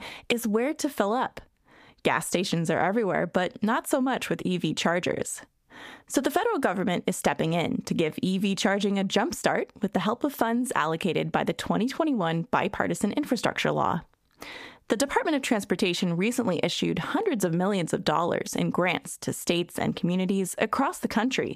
is where to fill up. Gas stations are everywhere, but not so much with EV chargers. So, the federal government is stepping in to give EV charging a jumpstart with the help of funds allocated by the 2021 bipartisan infrastructure law. The Department of Transportation recently issued hundreds of millions of dollars in grants to states and communities across the country